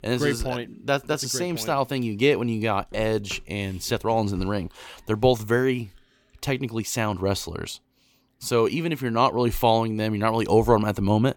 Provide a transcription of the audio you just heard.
this great, is, point. That, that's, that's that's great point. That's the same style thing you get when you got Edge and Seth Rollins in the ring. They're both very technically sound wrestlers. So even if you're not really following them, you're not really over them at the moment,